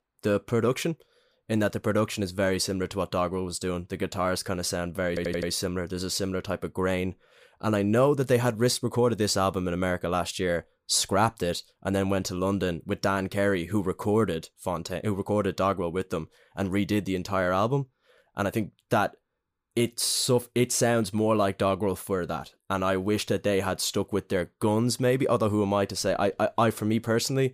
the production in that the production is very similar to what dogwell was doing the guitars kind of sound very similar there's a similar type of grain and i know that they had risk recorded this album in america last year scrapped it and then went to london with dan kerry who recorded fontaine who recorded dogwell with them and redid the entire album and i think that it's so, it sounds more like Dog World for that and I wish that they had stuck with their guns maybe although who am I to say I, I, I for me personally